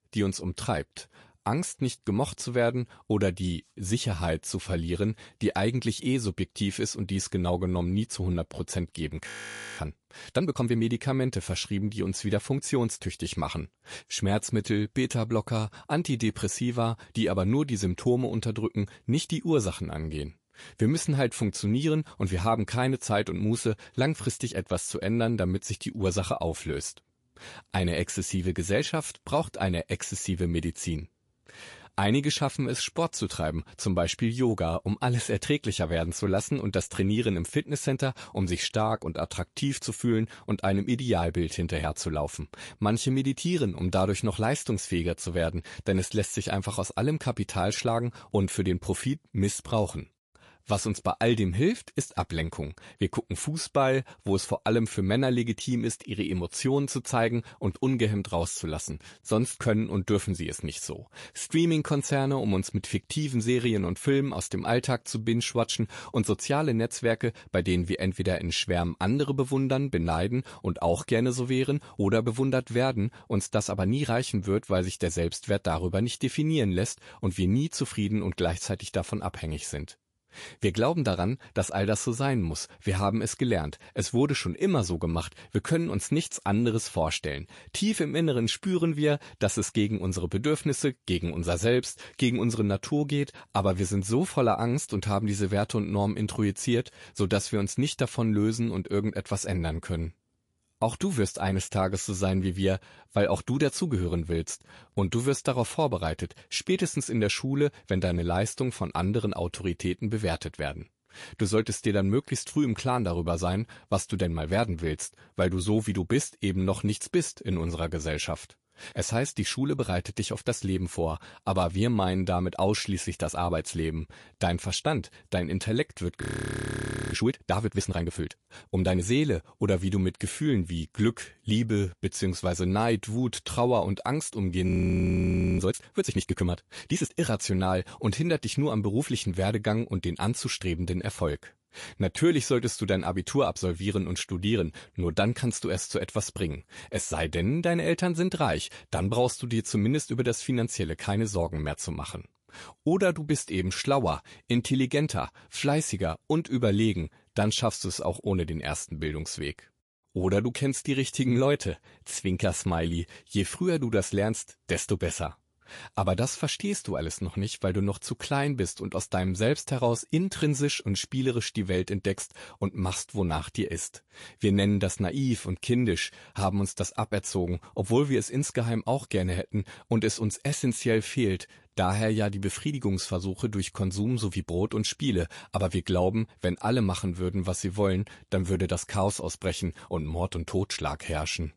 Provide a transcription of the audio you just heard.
die uns umtreibt. Angst, nicht gemocht zu werden oder die Sicherheit zu verlieren, die eigentlich eh subjektiv ist und dies genau genommen nie zu 100% geben kann. Dann bekommen wir Medikamente verschrieben, die uns wieder funktionstüchtig machen. Schmerzmittel, Beta-Blocker, Antidepressiva, die aber nur die Symptome unterdrücken, nicht die Ursachen angehen. Wir müssen halt funktionieren und wir haben keine Zeit und Muße, langfristig etwas zu ändern, damit sich die Ursache auflöst. Eine exzessive Gesellschaft braucht eine exzessive Medizin. Einige schaffen es, Sport zu treiben, zum Beispiel Yoga, um alles erträglicher werden zu lassen, und das Trainieren im Fitnesscenter, um sich stark und attraktiv zu fühlen und einem Idealbild hinterherzulaufen. Manche meditieren, um dadurch noch leistungsfähiger zu werden, denn es lässt sich einfach aus allem Kapital schlagen und für den Profit missbrauchen. Was uns bei all dem hilft, ist Ablenkung. Wir gucken Fußball, wo es vor allem für Männer legitim ist, ihre Emotionen zu zeigen und ungehemmt rauszulassen. Sonst können und dürfen sie es nicht so. Streaming-Konzerne, um uns mit fiktiven Serien und Filmen aus dem Alltag zu binschwatschen und soziale Netzwerke, bei denen wir entweder in Schwärmen andere bewundern, beneiden und auch gerne so wären oder bewundert werden, uns das aber nie reichen wird, weil sich der Selbstwert darüber nicht definieren lässt und wir nie zufrieden und gleichzeitig davon abhängig sind. Wir glauben daran, dass all das so sein muss, wir haben es gelernt, es wurde schon immer so gemacht, wir können uns nichts anderes vorstellen. Tief im Inneren spüren wir, dass es gegen unsere Bedürfnisse, gegen unser Selbst, gegen unsere Natur geht, aber wir sind so voller Angst und haben diese Werte und Normen intruiziert, sodass wir uns nicht davon lösen und irgendetwas ändern können. Auch du wirst eines Tages so sein wie wir, weil auch du dazugehören willst, und du wirst darauf vorbereitet, spätestens in der Schule, wenn deine Leistungen von anderen Autoritäten bewertet werden. Du solltest dir dann möglichst früh im Klaren darüber sein, was du denn mal werden willst, weil du so wie du bist eben noch nichts bist in unserer Gesellschaft. Es heißt, die Schule bereitet dich auf das Leben vor, aber wir meinen damit ausschließlich das Arbeitsleben. Dein Verstand, dein Intellekt wird geschult, da wird Wissen reingefüllt. Um deine Seele oder wie du mit Gefühlen wie Glück, Liebe bzw. Neid, Wut, Trauer und Angst umgehen sollst, wird sich nicht gekümmert. Dies ist irrational und hindert dich nur am beruflichen Werdegang und den anzustrebenden Erfolg. Natürlich solltest du dein Abitur absolvieren und studieren, nur dann kannst du es zu etwas bringen. Es sei denn, deine Eltern sind reich, dann brauchst du dir zumindest über das Finanzielle keine Sorgen mehr zu machen. Oder du bist eben schlauer, intelligenter, fleißiger und überlegen, dann schaffst du es auch ohne den ersten Bildungsweg. Oder du kennst die richtigen Leute, zwinker Smiley, je früher du das lernst, desto besser. Aber das verstehst du alles noch nicht, weil du noch zu klein bist und aus deinem Selbst heraus intrinsisch und spielerisch die Welt entdeckst und machst, wonach dir ist. Wir nennen das naiv und kindisch, haben uns das aberzogen, obwohl wir es insgeheim auch gerne hätten und es uns essentiell fehlt, daher ja die Befriedigungsversuche durch Konsum sowie Brot und Spiele, aber wir glauben, wenn alle machen würden, was sie wollen, dann würde das Chaos ausbrechen und Mord und Totschlag herrschen.